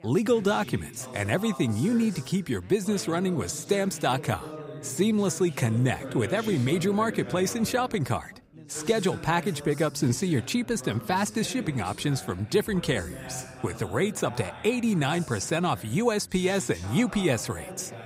legal documents, and everything you need to keep your business running with Stamps.com seamlessly connect with every major marketplace and shopping cart. Schedule package pickups and see your cheapest and fastest shipping options from different carriers. With rates up to 89% off USPS and UPS rates.